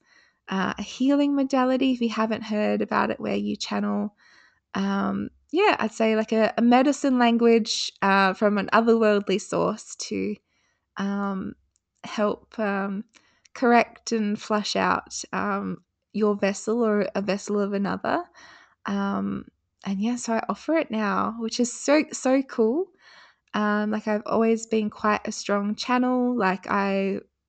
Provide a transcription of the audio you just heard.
uh, a healing modality. If you haven't heard about it, where you channel, um, yeah, I'd say like a, a medicine language uh, from an otherworldly source to um, help um, correct and flush out um, your vessel or a vessel of another. Um, and yeah so i offer it now which is so so cool um like i've always been quite a strong channel like i